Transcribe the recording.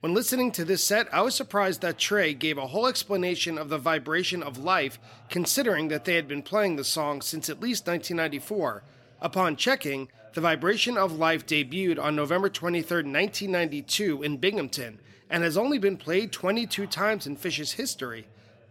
When listening to this set, I was surprised that Trey gave a whole explanation of the vibration of life, considering that they had been playing the song since at least 1994. Upon checking, The Vibration of Life debuted on November 23, 1992, in Binghamton, and has only been played 22 times in Fish's history.